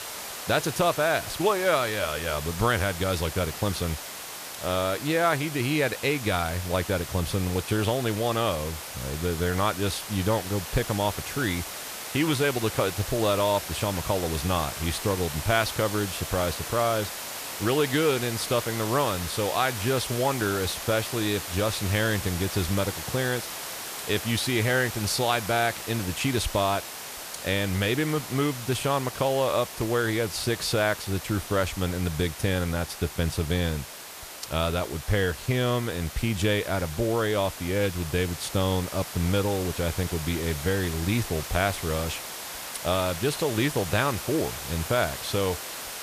That's a tough ask. Well, yeah, yeah, yeah. But Brent had guys like that at Clemson. Uh, yeah, he he had a guy like that at Clemson, which there's only one of. They're not just you don't go pick him off a tree. He was able to cut, to pull that off. Deshaun McCullough was not. He struggled in pass coverage. Surprise, surprise. Really good in stuffing the run. So I just wonder, especially if Justin Harrington gets his medical clearance, if you see Harrington slide back into the cheetah spot and maybe move Deshaun McCullough up to where he had six sacks as a true freshman in the Big Ten, and that's defensive end. Uh, that would pair him and PJ atabore off the edge with David Stone up the middle, which I think would be a very lethal pass rush. Uh, just a lethal down four, in fact. So,